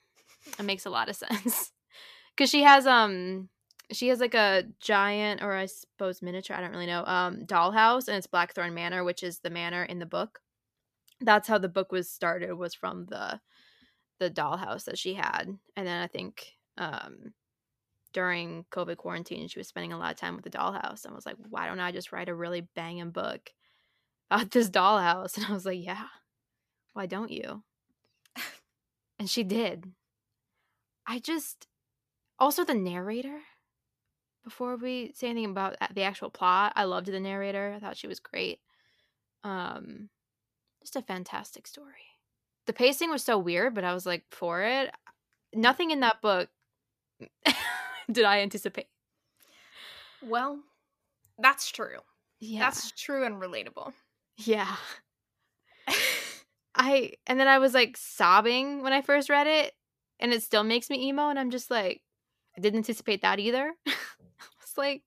it makes a lot of sense cuz she has um she has like a giant or i suppose miniature i don't really know um dollhouse and it's blackthorn manor which is the manor in the book that's how the book was started was from the the dollhouse that she had and then i think um during COVID quarantine, she was spending a lot of time with the dollhouse. I was like, why don't I just write a really banging book about this dollhouse? And I was like, yeah, why don't you? and she did. I just, also the narrator, before we say anything about the actual plot, I loved the narrator. I thought she was great. Um, Just a fantastic story. The pacing was so weird, but I was like, for it. Nothing in that book. Did I anticipate? Well, that's true. Yeah, that's true and relatable. Yeah, I and then I was like sobbing when I first read it, and it still makes me emo. And I'm just like, I didn't anticipate that either. I was like,